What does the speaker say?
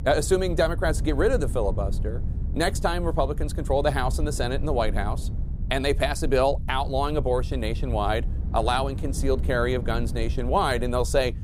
assuming Democrats get rid of the filibuster, next time Republicans control the House and the Senate and the White House? And they pass a bill outlawing abortion nationwide, allowing concealed carry of guns nationwide. And they'll say,